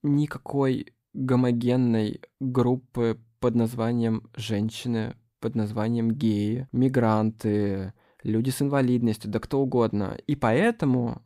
никакой гомогенной группы под названием «женщины» под названием геи, мигранты, люди с инвалидностью, да кто угодно. И поэтому